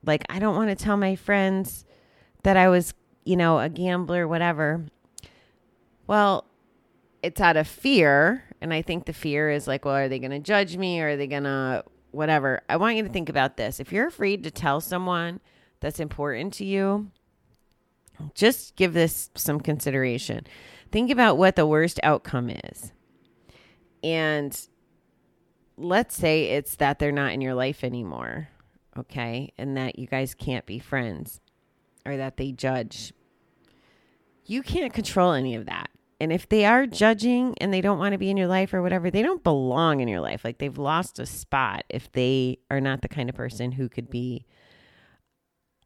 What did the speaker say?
Like, I don't want to tell my friends that I was, you know, a gambler, whatever. Well, it's out of fear. And I think the fear is like, well, are they going to judge me? Or are they going to, whatever? I want you to think about this. If you're afraid to tell someone that's important to you, just give this some consideration. Think about what the worst outcome is. And. Let's say it's that they're not in your life anymore, okay? And that you guys can't be friends or that they judge. You can't control any of that. And if they are judging and they don't want to be in your life or whatever, they don't belong in your life. Like they've lost a spot if they are not the kind of person who could be